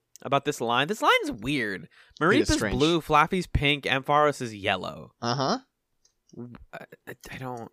about this line, this line is weird. is blue, Flaffy's pink, Ampharos is yellow. Uh huh. I, I, don't,